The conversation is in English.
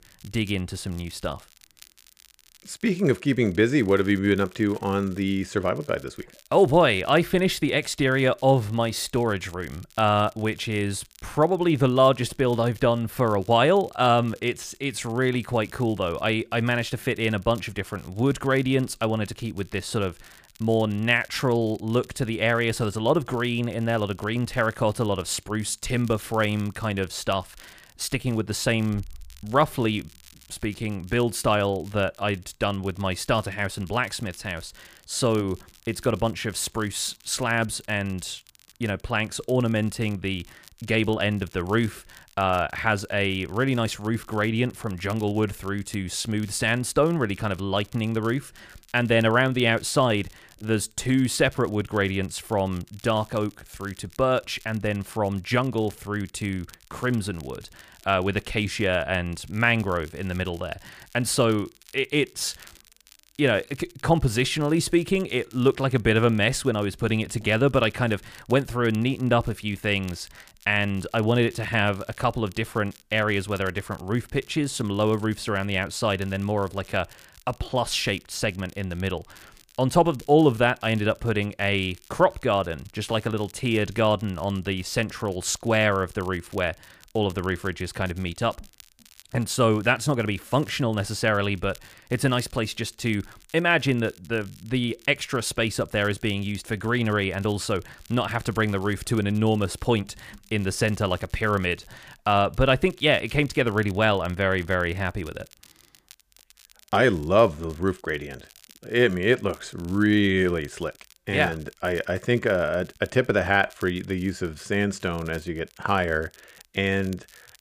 dig into some new stuff. Speaking of keeping busy, what have you been up to on the survival guide this week? Oh boy, I finished the exterior of my storage room, uh, which is probably the largest build I've done for a while. Um, it's it's really quite cool though. I, I managed to fit in a bunch of different wood gradients. I wanted to keep with this sort of more natural look to the area. So there's a lot of green in there, a lot of green terracotta, a lot of spruce timber frame kind of stuff, sticking with the same roughly speaking build style that I'd done with my starter house and blacksmith's house so it's got a bunch of spruce slabs and you know planks ornamenting the Gable end of the roof uh, has a really nice roof gradient from jungle wood through to smooth sandstone, really kind of lightening the roof. And then around the outside, there's two separate wood gradients from dark oak through to birch, and then from jungle through to crimson wood uh, with acacia and mangrove in the middle there. And so it's you know, compositionally speaking, it looked like a bit of a mess when I was putting it together, but I kind of went through and neatened up a few things. And I wanted it to have a couple of different areas where there are different roof pitches, some lower roofs around the outside, and then more of like a, a plus shaped segment in the middle. On top of all of that, I ended up putting a crop garden, just like a little tiered garden on the central square of the roof where all of the roof ridges kind of meet up. And so that's not going to be functional necessarily, but it's a nice place just to imagine that the the extra space up there is being used for greenery and also not have to bring the roof to an enormous point in the center like a pyramid. Uh, but I think, yeah, it came together really well. I'm very, very happy with it. I love the roof gradient. It, I mean, it looks really slick. And yeah. I, I think a, a tip of the hat for the use of sandstone as you get higher and.